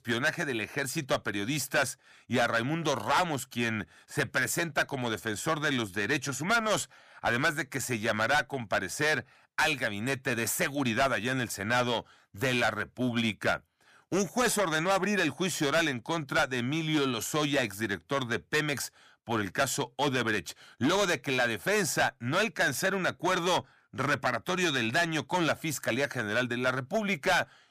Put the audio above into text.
del Ejército a periodistas y a Raimundo Ramos, quien se presenta como defensor de los derechos humanos, además de que se llamará a comparecer al Gabinete de Seguridad allá en el Senado de la República. Un juez ordenó abrir el juicio oral en contra de Emilio Lozoya, exdirector de Pemex, por el caso Odebrecht, luego de que la defensa no alcanzara un acuerdo reparatorio del daño con la Fiscalía General de la República